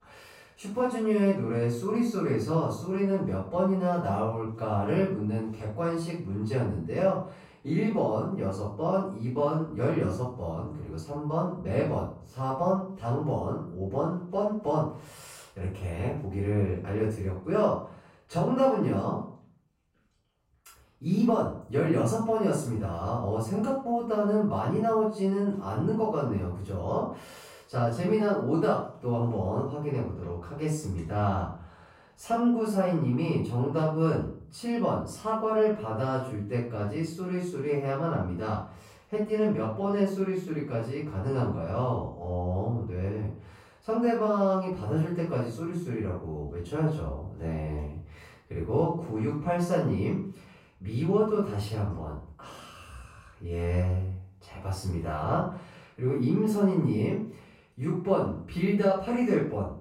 슈퍼주니어의 노래 소리소리에서 소리는 몇 번이나 나올까를 묻는 객관식 문제였는데요. 1번, 6번, 2번, 16번, 그리고 3번, 매번, 4번, 당번, 5번, 뻔뻔. 이렇게 보기를 알려 드렸고요. 정답은요. 2번, 16번이었습니다. 어, 생각보다는 많이 나오지는 않는 것 같네요. 그죠? 자 재미난 오답도 한번 확인해 보도록 하겠습니다. 3942님이 정답은 7번 사과를 받아줄 때까지 쏘리쏘리 해야만 합니다. 해 띠는 몇 번의 쏘리쏘리까지 가능한가요? 어 네. 상대방이 받아줄 때까지 쏘리쏘리라고 외쳐야죠. 네. 그리고 9684님. 미워도 다시 한 번. 아, 예. 잘 봤습니다. 그리고 임선희님, 6번, 빌다 8이 될 뻔.